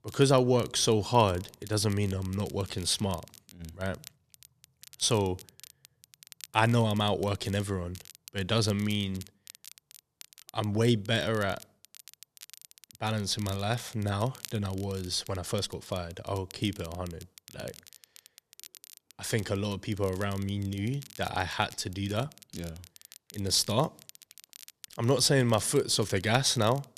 because i work so hard it doesn't mean i'm not working smart mm-hmm. right so i know i'm outworking everyone but it doesn't mean i'm way better at Balance in my life now than I was when I first got fired. I'll keep it hundred. Like I think a lot of people around me knew that I had to do that. Yeah. In the start. I'm not saying my foot's off the gas now.